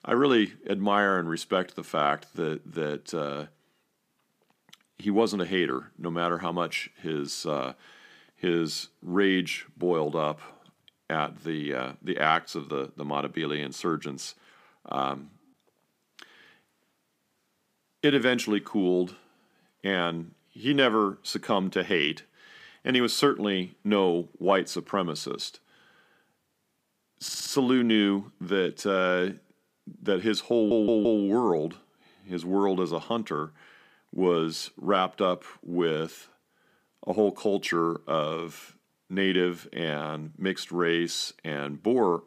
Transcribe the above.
I really admire and respect the fact that that uh, he wasn't a hater, no matter how much his uh, his rage boiled up at the uh, the acts of the the Matabili insurgents insurgents. Um, it eventually cooled, and he never succumbed to hate, and he was certainly no white supremacist. Salu knew that, uh, that his whole world, his world as a hunter, was wrapped up with a whole culture of native and mixed race and boar